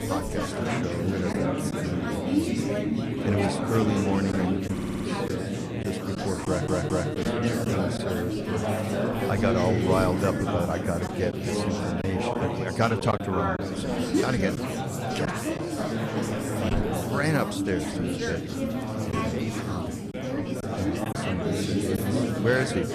podcast or show or whatever. I can't remember what it was, and it was early morning, and it was uh, just before breakfast was being served, and i got all riled up about i got to get this information i, I got to talk to ramdas and we got to get, get, get it going and i ran upstairs to his bedroom and uh, and somebody said well he's where is he